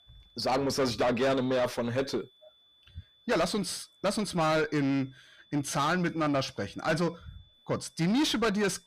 sagen muss, dass ich da gerne mehr von hätte. Ja, lass uns, lass uns mal in, in Zahlen miteinander sprechen. Also kurz, die Nische bei dir ist